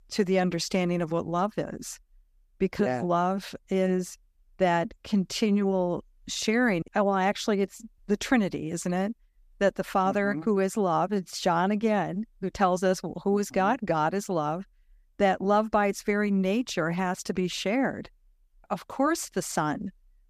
to the understanding of what love is, because yeah. love is yeah. that continual sharing. Well, actually, it's the Trinity, isn't it? That the Father mm-hmm. who is love, it's John again who tells us well, who is God? Mm-hmm. God is love. That love, by its very nature, has to be shared. Of course, the son.